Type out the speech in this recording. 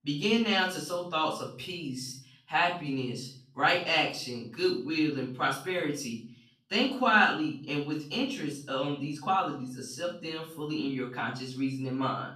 Begin now to sow thoughts of peace, happiness, right action, goodwill, and prosperity. Think quietly and with interest on these qualities, accept them fully in your conscious reasoning